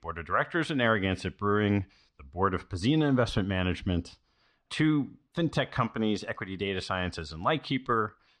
board of directors and arrogance at Brewing, the board of Pazina Investment Management, two fintech companies, Equity Data Sciences and Lightkeeper.